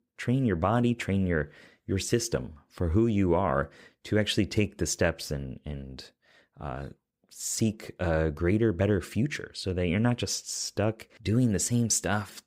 train your body train your your system for who you are to actually take the steps and and uh, seek a greater better future so that you're not just stuck doing the same stuff